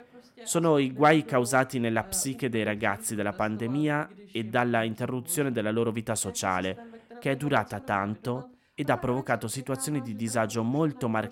Sono i guai causati nella psiche dei ragazzi dalla pandemia e dalla interruzione della loro vita sociale, che è durata tanto ed ha provocato situazioni di disagio molto